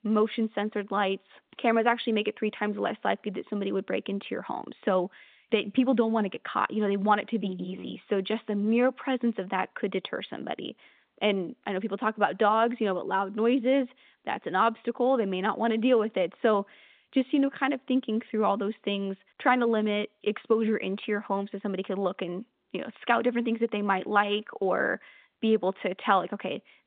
motion censored lights cameras actually make it three times less likely that somebody would break into your home so that people don't want to get caught you know they want it to be mm-hmm. easy so just the mere presence of that could deter somebody and I know people talk about dogs, you know, but loud noises, that's an obstacle. They may not want to deal with it. So, just, you know, kind of thinking through all those things, trying to limit exposure into your home so somebody could look and, you know, scout different things that they might like or be able to tell, like, okay,